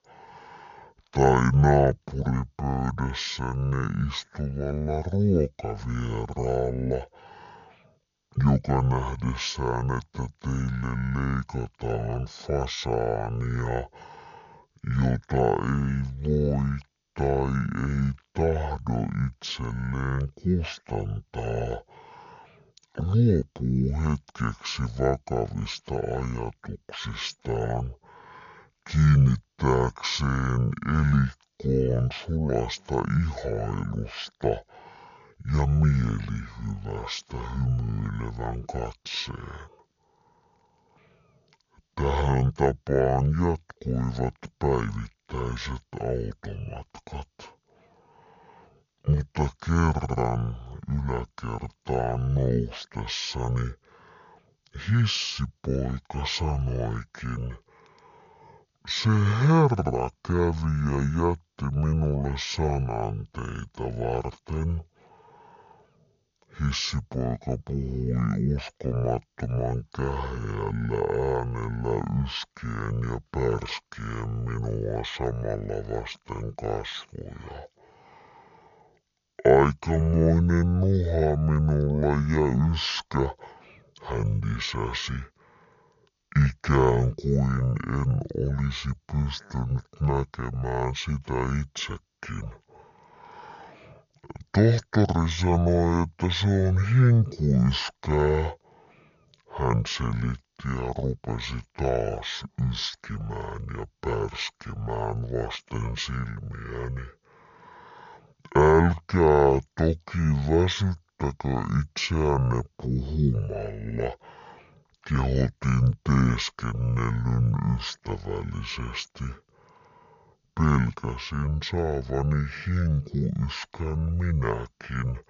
tai ne istuvalla ruokavieraalla, joka nähdessään, että teille leikataan fasaania, jota ei voi tai ei tahdo itselleen kustantaa, luopuu hetkeksi vakavista ajatuksistaan, kiinnittääkseen elikkoon sulasta ihailusta ja mielihyvästä hymyilevän katseen. Tähän tapaan jatkuivat päivittäiset automatkat. Mutta kerran yläkertaan noustessani hissipoika sanoikin, se herra kävi ja jätti minulle sananteita varten. Hissipoika puhui uskomattoman käheällä äänellä yskien ja pärskien minua samalla vasten kasvoja. Aikamoinen nuha minulla ja yskä, hän lisäsi. Ikään kuin en olisi pystynyt näkemään sitä itsekin. Tohtori sanoi, että se on hinkuyskää. Hän selitti ja rupesi taas yskimään ja pärskimään vasten silmiäni. Älkää toki väsyttäkö itseänne puhumalla, kehotin teeskennellyn ystävällisesti. Pelkäsin saavani hinkuyskän minäkin,